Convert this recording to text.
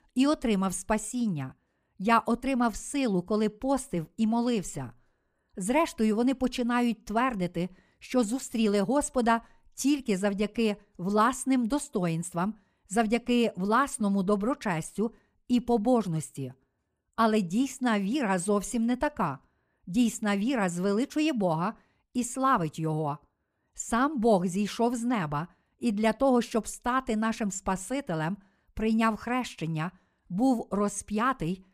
і отримав спасіння. Я отримав силу, коли постив і молився. Зрештою, вони починають твердити, що зустріли Господа тільки завдяки власним достоинствам, завдяки власному доброчестю і побожності. Але дійсна віра зовсім не така. Дійсна віра звеличує Бога і славить його. Сам Бог зійшов з неба і, для того, щоб стати нашим Спасителем, прийняв хрещення, був розп'ятий.